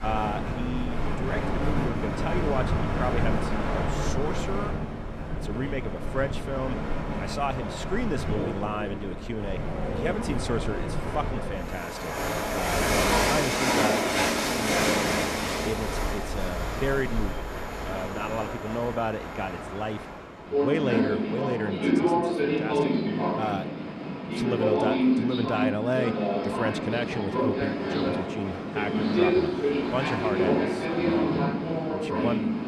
he directed a movie that I'm going to tell you to watch, and you probably haven't seen it, called Sorcerer. It's a remake of a French film. I saw him screen this movie live and do a QA. If you haven't seen Sorcerer, it's fucking fantastic. Uh, the behind-the-scenes on it is almost even more interesting, and it's it's a buried movie. Uh, not a lot of people know about it. It got its life way later, way later in its existence. is fantastic. Uh, to live in, to live and die in L. A. The French Connection with open, which opens with Gene Hackman dropping a h- bunch of hard ends. Um, mm, which right. one?